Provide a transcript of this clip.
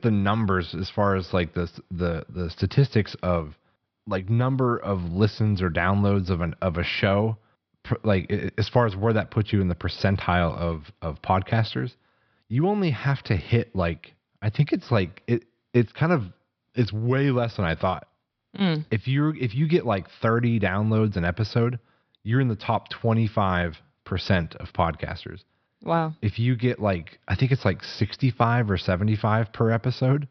the numbers, as far as like the, the, the statistics of, like number of listens or downloads of an of a show per, like as far as where that puts you in the percentile of of podcasters you only have to hit like i think it's like it it's kind of it's way less than i thought mm. if you if you get like 30 downloads an episode you're in the top 25 percent of podcasters wow if you get like i think it's like 65 or 75 per episode